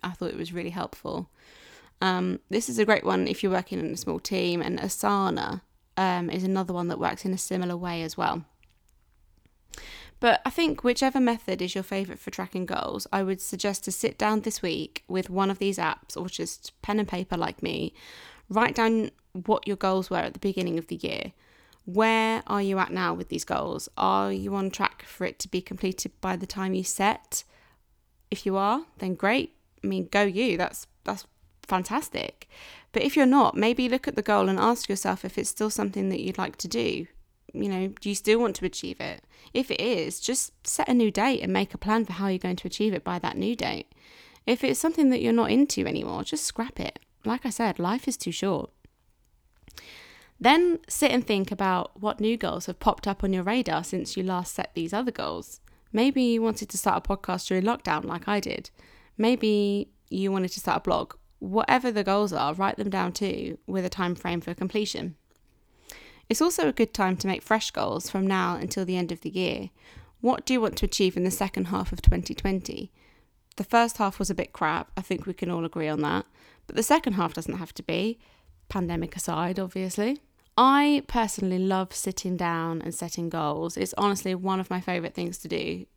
I thought it was really helpful. Um, this is a great one if you're working in a small team, and Asana um, is another one that works in a similar way as well. But I think whichever method is your favorite for tracking goals, I would suggest to sit down this week with one of these apps or just pen and paper, like me, write down what your goals were at the beginning of the year where are you at now with these goals are you on track for it to be completed by the time you set if you are then great i mean go you that's that's fantastic but if you're not maybe look at the goal and ask yourself if it's still something that you'd like to do you know do you still want to achieve it if it is just set a new date and make a plan for how you're going to achieve it by that new date if it's something that you're not into anymore just scrap it like i said life is too short then sit and think about what new goals have popped up on your radar since you last set these other goals. Maybe you wanted to start a podcast during lockdown like I did. Maybe you wanted to start a blog. Whatever the goals are, write them down too with a time frame for completion. It's also a good time to make fresh goals from now until the end of the year. What do you want to achieve in the second half of 2020? The first half was a bit crap, I think we can all agree on that, but the second half doesn't have to be. Pandemic aside, obviously. I personally love sitting down and setting goals. It's honestly one of my favourite things to do.